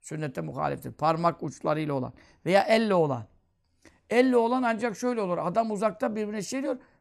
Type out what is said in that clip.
Sünnete muhaliftir. Parmak uçlarıyla olan veya elle olan. Elle olan ancak şöyle olur. Adam uzakta birbirine şey diyor.